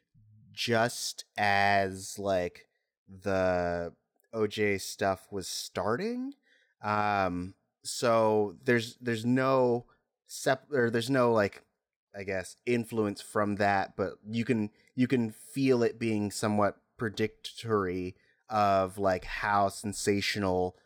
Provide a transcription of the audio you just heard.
just as like the oj stuff was starting. Um. So there's there's no sep or there's no like I guess influence from that, but you can you can feel it being somewhat predictory of like how sensational